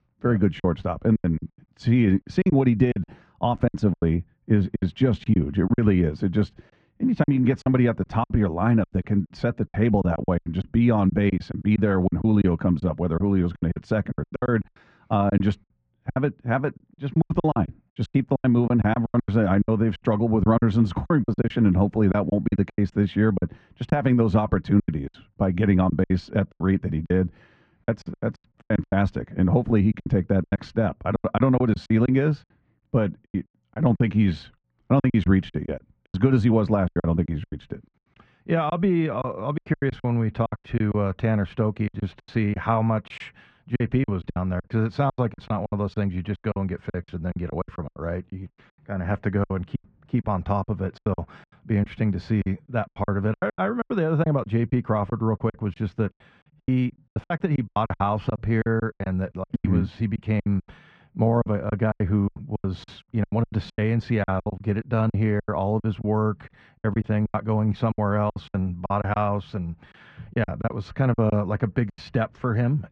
very good shortstop. And then see, seeing what he did offensively is is just huge. It really is. It just anytime you can get somebody at the top of your lineup that can set the table that way and just be on base and be there when Julio comes up, whether Julio's going to hit second or third, uh, and just have it have it just move the line. Just keep the line moving. Have runners. I know they've struggled with runners in scoring position, and hopefully that won't be the case this year. But just having those opportunities by getting on base at the rate that he did, that's that's fantastic. And hopefully he can take that next step. I don't I don't know what his ceiling is, but he, I don't think he's I don't think he's reached it yet. As good as he was last year, I don't think he's reached it. Yeah, I'll be I'll, I'll be curious when we talk to uh, Tanner Stokey just to see how much JP was down there because it sounds like it's not one of those things you just go and get fixed and then get away from it right. You kind of have to go and keep keep on top of it. So be interesting to see that part of it. I, I remember the other thing about JP Crawford real quick was just that he the fact that he bought a house up here and that like mm-hmm. he was he became. More of a, a guy who was, you know, wanted to stay in Seattle, get it done here, all of his work, everything, not going somewhere else, and bought a house, and yeah, that was kind of a like a big step for him,